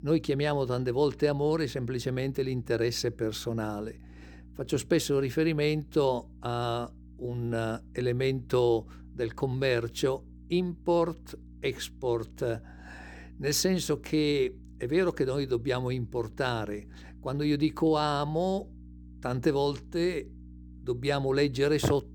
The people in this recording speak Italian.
Noi chiamiamo tante volte amore semplicemente l'interesse personale. Faccio spesso riferimento a un elemento del commercio import-export, nel senso che. È vero che noi dobbiamo importare. Quando io dico amo, tante volte dobbiamo leggere